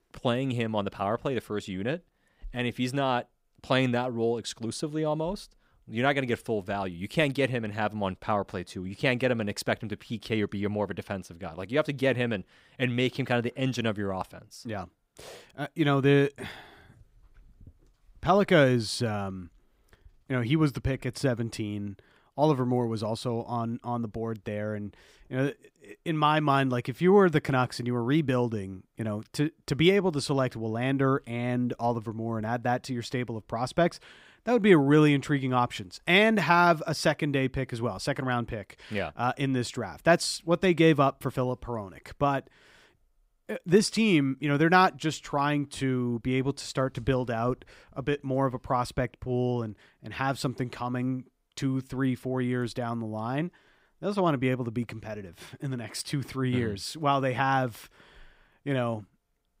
playing him on the power play, the first unit, and if he's not playing that role exclusively, almost you are not going to get full value. You can't get him and have him on power play too. You can't get him and expect him to PK or be more of a defensive guy. Like you have to get him and, and make him kind of the engine of your offense. Yeah. Uh, you know the Pelica is. Um... You know he was the pick at 17. Oliver Moore was also on on the board there. And you know, in my mind, like if you were the Canucks and you were rebuilding, you know, to to be able to select Willander and Oliver Moore and add that to your stable of prospects, that would be a really intriguing option. And have a second day pick as well, second round pick, yeah, uh, in this draft. That's what they gave up for Philip Peronik, but. This team, you know, they're not just trying to be able to start to build out a bit more of a prospect pool and and have something coming two, three, four years down the line. They also want to be able to be competitive in the next two, three years. Mm-hmm. While they have, you know,